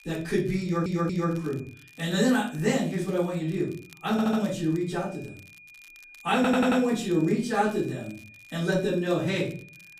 that could be your crew, and then I, then here's what I want you to do. I want you to reach out to them. I want you to reach out to them and let them know, hey,